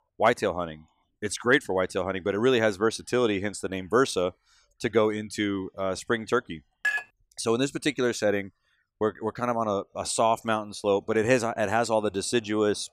whitetail hunting. It's great for whitetail hunting, but it really has versatility, hence the name Versa, to go into uh, spring turkey. So in this particular setting, we're we're kind of on a, a soft mountain slope, but it has it has all the deciduous,